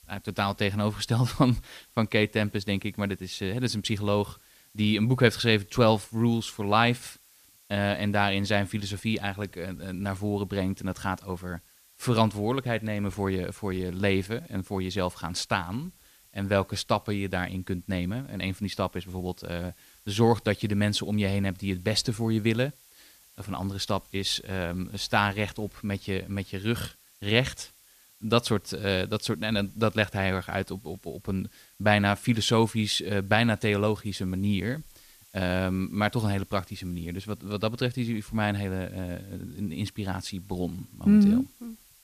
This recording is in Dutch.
Totaal tegenovergesteld van, van Kate Tempest, denk ik. Maar dat is, is een psycholoog die een boek heeft geschreven: 12 Rules for Life. Uh, en daarin zijn filosofie eigenlijk uh, naar voren brengt. En dat gaat over verantwoordelijkheid nemen voor je, voor je leven en voor jezelf gaan staan. En welke stappen je daarin kunt nemen. En een van die stappen is bijvoorbeeld: uh, zorg dat je de mensen om je heen hebt die het beste voor je willen. Of een andere stap is, um, sta rechtop met je, met je rug recht. Dat soort, uh, soort en nee, nee, dat legt hij heel erg uit op, op, op een bijna filosofisch, uh, bijna theologische manier. Um, maar toch een hele praktische manier. Dus wat, wat dat betreft is hij voor mij een hele uh, een inspiratiebron, momenteel.